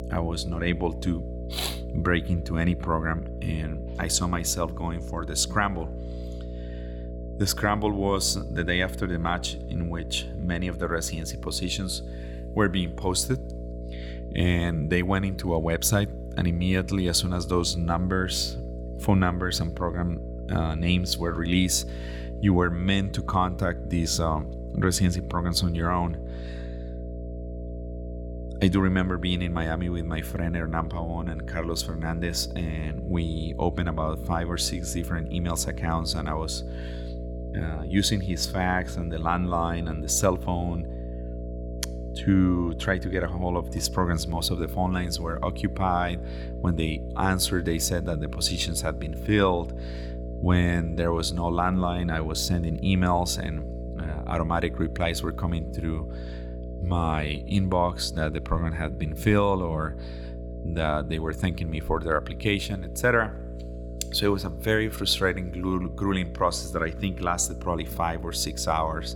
I was not able to break into any program and I saw myself going for the scramble. The scramble was the day after the match, in which many of the residency positions were being posted and they went into a website. And immediately, as soon as those numbers, phone numbers, and program uh, names were released, you were meant to contact these um, residency programs on your own i do remember being in miami with my friend hernan paon and carlos fernandez and we opened about five or six different emails accounts and i was uh, using his fax and the landline and the cell phone to try to get a hold of these programs most of the phone lines were occupied when they answered they said that the positions had been filled when there was no landline i was sending emails and uh, automatic replies were coming through my inbox that the program had been filled or that they were thanking me for their application etc so it was a very frustrating grueling process that i think lasted probably five or six hours